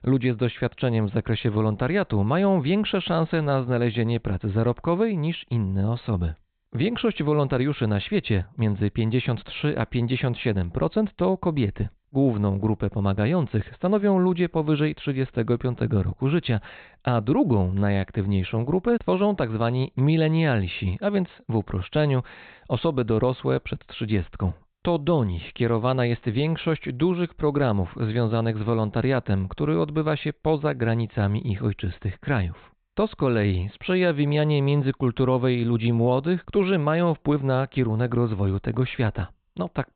Ludzie z doświadczeniem w zakresie wolontariatu mają większe szanse na znalezienie pracy zarobkowej niż inne osoby. Większość wolontariuszy na świecie, między 53 a 57%, to kobiety. Główną grupę pomagających stanowią ludzie powyżej 35 roku życia, a drugą najaktywniejszą grupę tworzą tzw. zwani milenialsi, a więc w uproszczeniu osoby dorosłe przed trzydziestką. To do nich kierowana jest większość dużych programów związanych z wolontariatem, który odbywa się poza granicami ich ojczystych krajów. To z kolei sprzyja wymianie międzykulturowej ludzi młodych, którzy mają wpływ na kierunek rozwoju tego świata. No tak